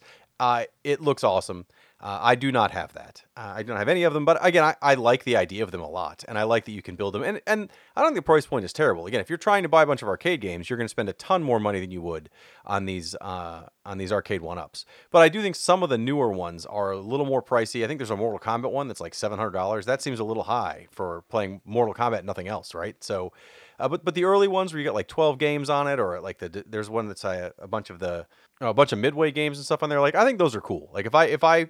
Uh, it looks awesome. Uh, I do not have that. Uh, I don't have any of them. But again, I, I like the idea of them a lot, and I like that you can build them. and And I don't think the price point is terrible. Again, if you're trying to buy a bunch of arcade games, you're going to spend a ton more money than you would on these uh, on these arcade one-ups. But I do think some of the newer ones are a little more pricey. I think there's a Mortal Kombat one that's like seven hundred dollars. That seems a little high for playing Mortal Kombat and nothing else, right? So, uh, but but the early ones where you got like twelve games on it, or like the there's one that's a, a bunch of the. A bunch of midway games and stuff on there. Like I think those are cool. Like if I if I